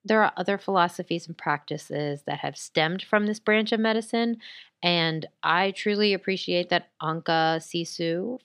there are other philosophies and practices that have stemmed from this branch of medicine and i truly appreciate that anka sisu